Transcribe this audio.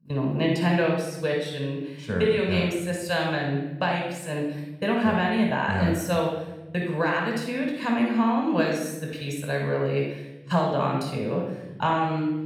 you know nintendo switch and sure, video game yeah. system and bikes and they don't have yeah. any of that yeah. and so the gratitude coming home was the piece that i really held on to um,